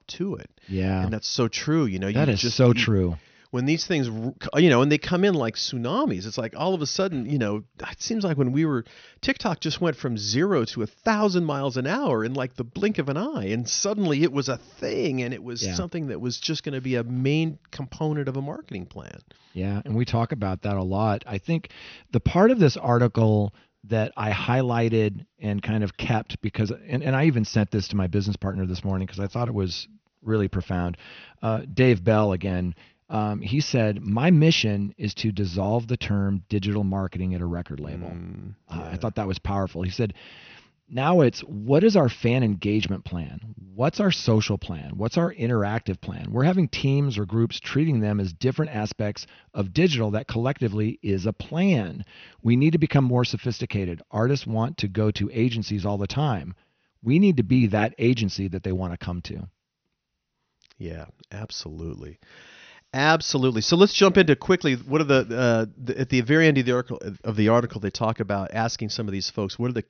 to it yeah and that's so true you know you that's so eat- true when these things, you know, and they come in like tsunamis, it's like all of a sudden, you know, it seems like when we were, TikTok just went from zero to a thousand miles an hour in like the blink of an eye. And suddenly it was a thing and it was yeah. something that was just gonna be a main component of a marketing plan. Yeah. And we talk about that a lot. I think the part of this article that I highlighted and kind of kept because, and, and I even sent this to my business partner this morning because I thought it was really profound. Uh, Dave Bell, again. Um, he said, My mission is to dissolve the term digital marketing at a record label. Mm, yeah. uh, I thought that was powerful. He said, Now it's what is our fan engagement plan? What's our social plan? What's our interactive plan? We're having teams or groups treating them as different aspects of digital that collectively is a plan. We need to become more sophisticated. Artists want to go to agencies all the time. We need to be that agency that they want to come to. Yeah, absolutely. Absolutely. So let's jump into quickly what are the, uh, the at the very end of the article of the article they talk about asking some of these folks what are the